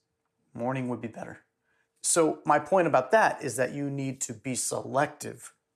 morning would be better. So, my point about that is that you need to be selective